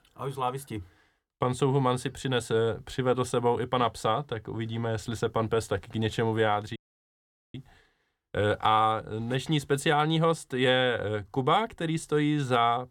Ahoj, zlávisti. Pan Souhuman si přinese, přivedl sebou i pana psa, tak uvidíme, jestli se pan pes taky k něčemu vyjádří. A dnešní speciální host je Kuba, který stojí za